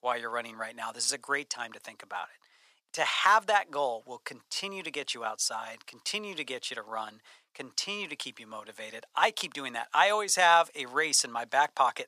while you're running right now this is a great time to think about it to have that goal will continue to get you outside continue to get you to run continue to keep you motivated i keep doing that i always have a race in my back